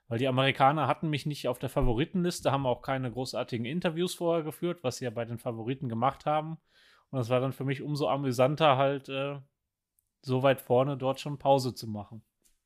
weil die Amerikaner hatten mich nicht auf der Favoritenliste, haben auch keine großartigen Interviews vorher geführt, was sie ja bei den Favoriten gemacht haben. Und das war dann für mich umso amüsanter, halt so weit vorne dort schon Pause zu machen.